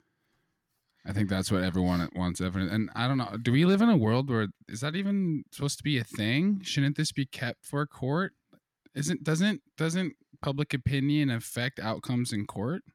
I think that's what everyone wants evidence. And I don't know, do we live in a world where is that even supposed to be a thing? Shouldn't this be kept for court? Isn't doesn't doesn't public opinion affect outcomes in court?